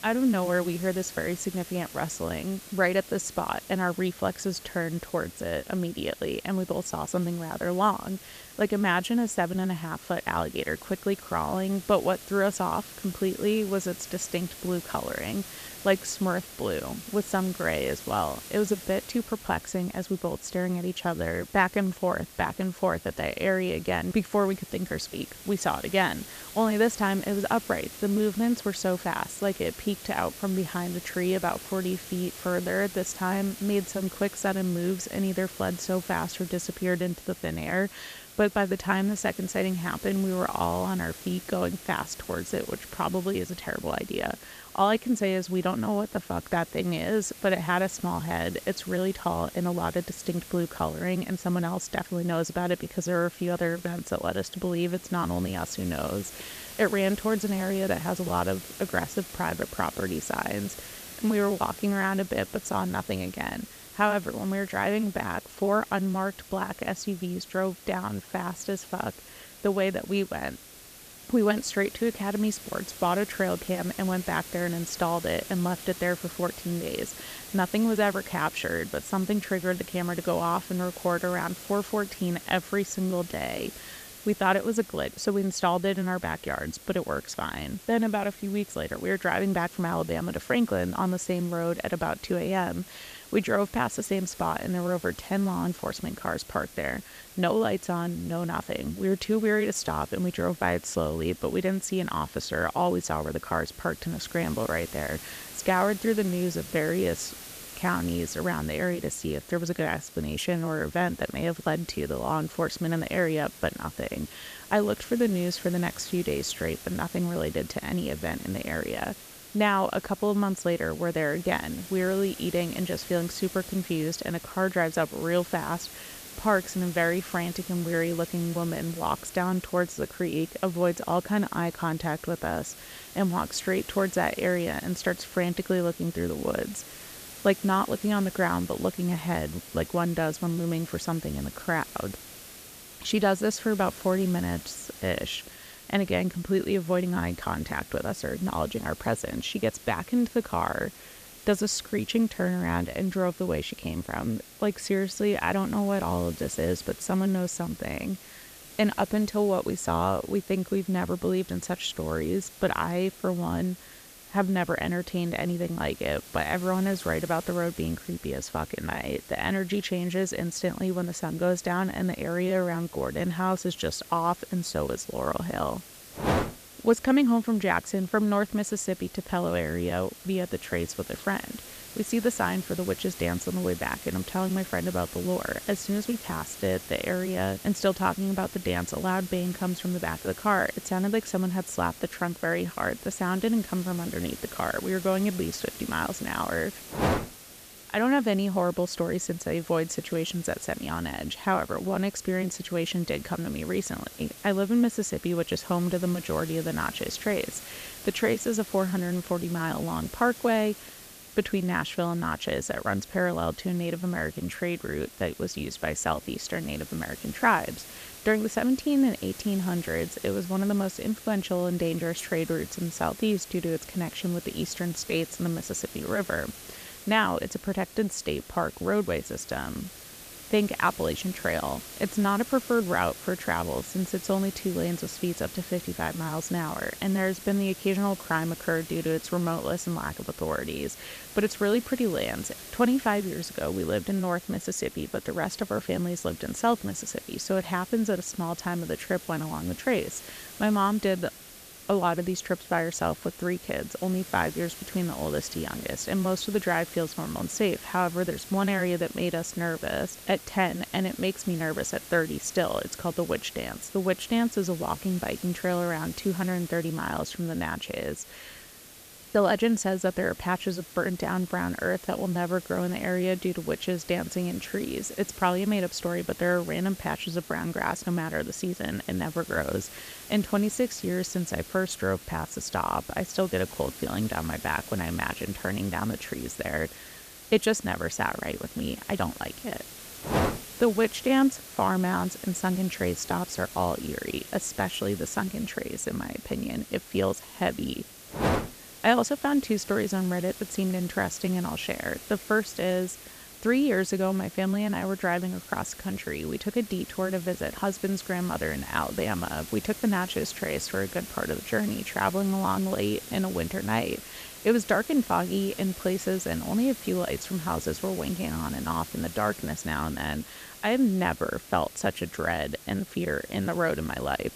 out of nowhere we hear this very significant rustling right at the spot and our reflexes turn towards it immediately and we both saw something rather long like imagine a seven and a half-foot alligator quickly crawling but what threw us off completely was its distinct blue coloring like smurf blue with some gray as well it was a bit too perplexing as we both staring at each other back and forth back and forth at that area again before we could think or speak we saw it again only this time it was upright the movements were so fast like it peeked out from behind a tree about 40 feet further this time made some quick sudden moves and either fled so fast or disappeared into the thin air but by the time the second sighting happened, we were all on our feet going fast towards it, which probably is a terrible idea. All I can say is we don't know what the fuck that thing is, but it had a small head. It's really tall and a lot of distinct blue coloring, and someone else definitely knows about it because there are a few other events that led us to believe it's not only us who knows. It ran towards an area that has a lot of aggressive private property signs, and we were walking around a bit but saw nothing again. However, when we were driving back, four unmarked black SUVs drove down fast as fuck the way that we went we went straight to academy sports bought a trail cam and went back there and installed it and left it there for 14 days nothing was ever captured but something triggered the camera to go off and record around 4:14 every single day we thought it was a glitch, so we installed it in our backyards, but it works fine. Then, about a few weeks later, we were driving back from Alabama to Franklin on the same road at about 2 a.m. We drove past the same spot, and there were over 10 law enforcement cars parked there. No lights on, no nothing. We were too weary to stop, and we drove by it slowly, but we didn't see an officer. All we saw were the cars parked in a scramble right there. Scoured through the news of various. Counties around the area to see if there was a good explanation or event that may have led to the law enforcement in the area, but nothing. I looked for the news for the next few days straight, but nothing related to any event in the area. Now, a couple of months later, we're there again, wearily eating and just feeling super confused, and a car drives up real fast, parks, and a very frantic and weary looking woman walks down towards the creek, avoids all kind of eye contact with us, and walks straight towards that area and starts frantically looking through the woods. Like, not looking on the ground, but looking ahead, like one does when looming for something in the crowd. She does this for about 40 minutes ish. And again, completely avoiding eye contact with us or acknowledging our presence, she gets back into the car, does a screeching turnaround, and drove the way she came from. Like, seriously, I don't know what all of this is, but someone knows something. And up until what we saw, we think we've never believed in such stories, but I, for one, have never entertained anything like it but everyone is right about the road being creepy as fuck at night the energy changes instantly when the sun goes down and the area around Gordon House is just off and so is Laurel Hill was coming home from Jackson from North Mississippi to Pello area via the trace with a friend. We see the sign for the witch's dance on the way back, and I'm telling my friend about the lore. As soon as we passed it, the area, and still talking about the dance, a loud bang comes from the back of the car. It sounded like someone had slapped the trunk very hard. The sound didn't come from underneath the car. We were going at least 50 miles an hour. I don't have any horrible stories since I avoid situations that set me on edge. However, one experience situation did come to me recently. I live in Mississippi, which is home to the majority of the Natchez Trace. The trace is a 440 mile long parkway. Between Nashville and Natchez that runs parallel to a Native American trade route that was used by southeastern Native American tribes during the 1700s and 1800s it was one of the most influential and dangerous trade routes in the southeast due to its connection with the eastern states and the Mississippi River now it's a protected state park roadway system think appalachian trail it's not a preferred route for travel since it's only two lanes with speeds up to 55 miles an hour and there has been the occasional crime occurred due to its remoteness and lack of authorities but it's really pretty lands 25 years ago we lived in north mississippi but the rest of our families lived in south mississippi so it happens that a small time of the trip went along the trace my mom did a lot of these trips by yourself with three kids only five years between the oldest to youngest and most of the drive feels normal and safe however there's one area that made us nervous at 10 and it makes me nervous at 30 still it's called the witch dance the witch dance is a walking biking trail around 230 miles from the natchez the legend says that there are patches of burnt down brown earth that will never grow in the area due to witches dancing in trees. It's probably a made up story, but there are random patches of brown grass no matter the season. It never grows. In 26 years since I first drove past the stop, I still get a cold feeling down my back when I imagine turning down the trees there. It just never sat right with me. I don't like it. The witch dance, farm mounds and sunken tray stops are all eerie, especially the sunken trays in my opinion. It feels heavy. I also found two stories on Reddit that seemed interesting, and I'll share. The first is three years ago, my family and i were driving across country. we took a detour to visit husband's grandmother in alabama. we took the natchez trace for a good part of the journey, traveling along late in a winter night. it was dark and foggy in places and only a few lights from houses were winking on and off in the darkness now and then. i have never felt such a dread and fear in the road in my